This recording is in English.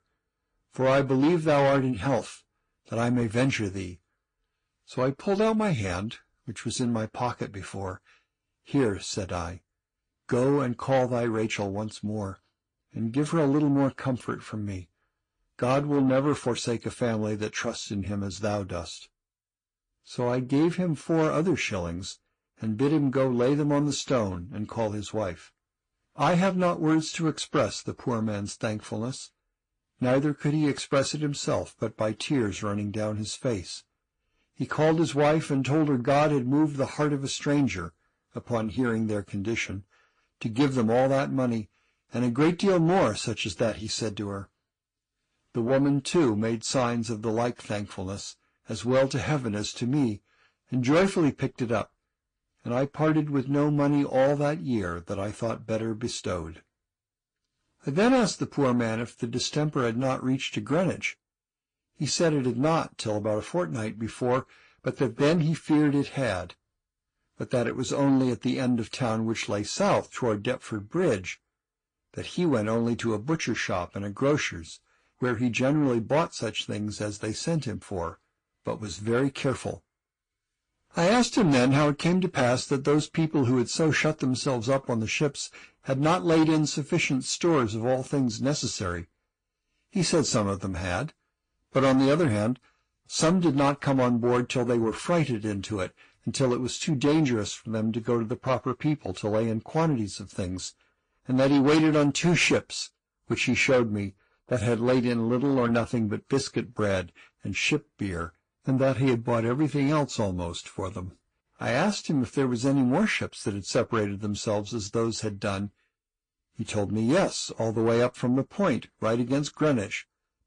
for I believe thou art in health, that I may venture thee. So I pulled out my hand, which was in my pocket before. Here, said I, go and call thy Rachel once more, and give her a little more comfort from me. God will never forsake a family that trusts in him as thou dost. So I gave him four other shillings, and bid him go lay them on the stone and call his wife. I have not words to express the poor man's thankfulness, neither could he express it himself but by tears running down his face. He called his wife and told her God had moved the heart of a stranger, upon hearing their condition, to give them all that money, and a great deal more such as that he said to her. The woman, too, made signs of the like thankfulness, as well to Heaven as to me, and joyfully picked it up, and I parted with no money all that year that I thought better bestowed. I then asked the poor man if the distemper had not reached to Greenwich. He said it had not till about a fortnight before, but that then he feared it had, but that it was only at the end of town which lay south toward Deptford Bridge, that he went only to a butcher's shop and a grocer's. Where he generally bought such things as they sent him for, but was very careful. I asked him then how it came to pass that those people who had so shut themselves up on the ships had not laid in sufficient stores of all things necessary. He said some of them had, but on the other hand, some did not come on board till they were frighted into it, until it was too dangerous for them to go to the proper people to lay in quantities of things, and that he waited on two ships, which he showed me. That had laid in little or nothing but biscuit bread and ship beer, and that he had bought everything else almost for them. I asked him if there was any more ships that had separated themselves as those had done. He told me yes, all the way up from the point, right against Greenwich,